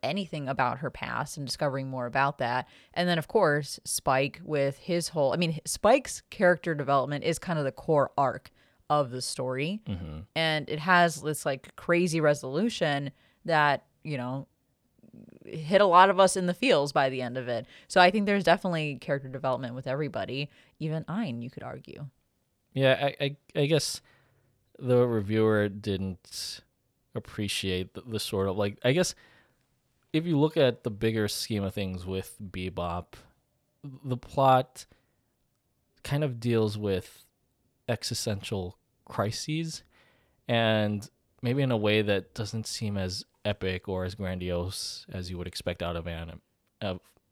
anything about her past and discovering more about that and then of course spike with his whole i mean spike's character development is kind of the core arc of the story mm-hmm. and it has this like crazy resolution that you know hit a lot of us in the feels by the end of it so i think there's definitely character development with everybody even Ayn, you could argue yeah, I, I I guess the reviewer didn't appreciate the, the sort of like I guess if you look at the bigger scheme of things with Bebop, the plot kind of deals with existential crises, and maybe in a way that doesn't seem as epic or as grandiose as you would expect out of an of